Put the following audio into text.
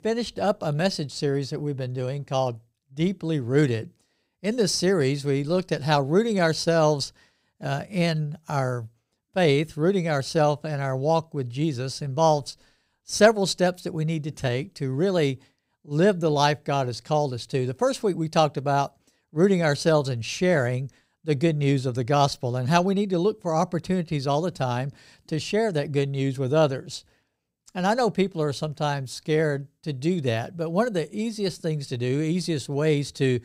finished up a message series that we've been doing called Deeply Rooted. In this series, we looked at how rooting ourselves uh, in our faith rooting ourselves and our walk with jesus involves several steps that we need to take to really live the life god has called us to the first week we talked about rooting ourselves and sharing the good news of the gospel and how we need to look for opportunities all the time to share that good news with others and i know people are sometimes scared to do that but one of the easiest things to do easiest ways to